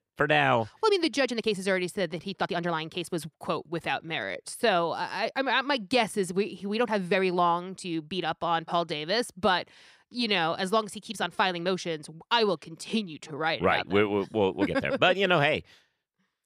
for now, well, I mean, the judge in the case has already said that he thought the underlying case was "quote" without merit. So, I, I, my guess is we we don't have very long to beat up on Paul Davis. But you know, as long as he keeps on filing motions, I will continue to write. Right, about we, we, we'll we'll get there. but you know, hey,